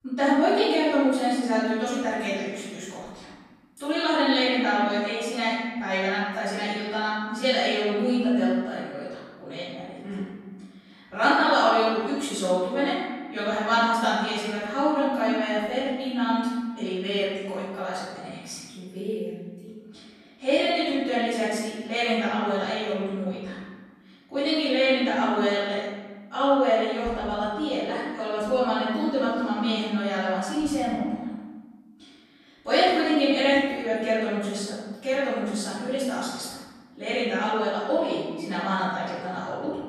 Mutta tähän poikien kertomukseen sisältyy tosi tärkeitä yksityiskohtia. Tulilahden leirintäalue ei sinä päivänä tai sinä iltana, niin siellä ei ollut muita telttailijoita, kuin ei neä hmm. Rannalla oli ollut yksi soutuvene, jonka he vanhastaan tiesivät haudankaivaja Ferdinand, eli Veerti, koikkalaisen veneeksi. Veerti. Heidän ja tyttöjen lisäksi leirintäalueella ei ollut muita. Kuitenkin leirintäalueelle alueelle johtavalla tiellä he olivat huomanneet tuntemattoman miehen nojailevan siniseen mopoon. Pojat kuitenkin erehtyivät kertomuksessa, kertomuksessaan yhdestä asiasta. Leirintäalueella oli sinä maanantai ollut